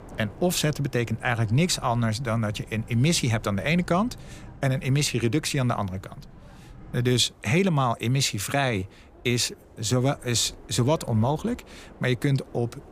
En offsetten betekent eigenlijk niks anders dan dat je een emissie hebt aan de ene kant en een emissiereductie aan de andere kant. Dus helemaal emissievrij is zowat onmogelijk. Maar je kunt op